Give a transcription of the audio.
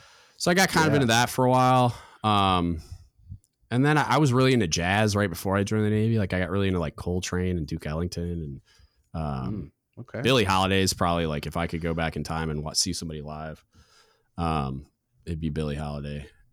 So I got kind yeah. of into that for a while. Um, and then I, I was really into jazz right before I joined the Navy. Like I got really into like Coltrane and Duke Ellington and, um, mm, okay. Billy is probably like if I could go back in time and watch, see somebody live, um, it'd be Billy holiday.